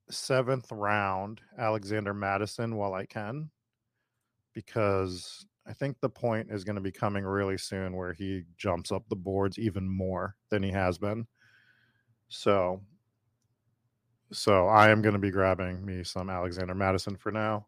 seventh round Alexander Madison while I can, because I think the point is going to be coming really soon where he jumps up the boards even more than he has been. So, so I am going to be grabbing me some Alexander Madison for now.